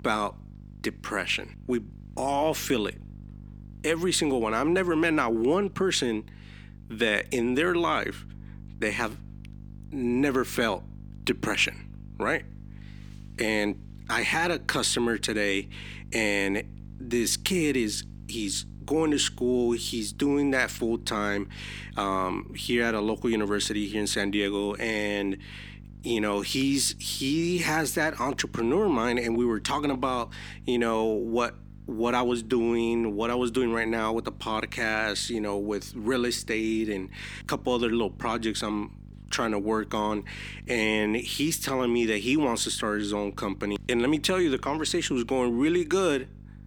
depression. We all feel it. Every single one. I've never met not one person. That in their life they have never felt depression, right? And I had a customer today, and this kid is he's going to school, he's doing that full time, um, here at a local university here in San Diego, and you know, he's he has that entrepreneur mind, and we were talking about you know what. What I was doing, what I was doing right now with the podcast, you know, with real estate and a couple other little projects I'm trying to work on. And he's telling me that he wants to start his own company. And let me tell you, the conversation was going really good